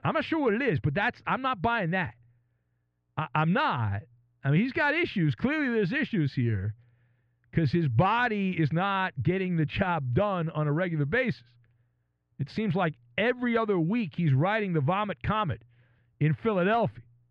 I'm not sure what it is, but that's I'm not buying that. I, I'm not. I mean, he's got issues. Clearly, there's issues here because his body is not getting the job done on a regular basis. It seems like every other week he's riding the vomit comet in Philadelphia.